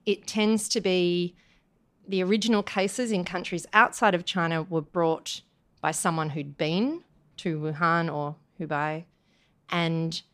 it tends to be the original cases in countries outside of China were brought by someone who'd been to Wuhan or Hubei, and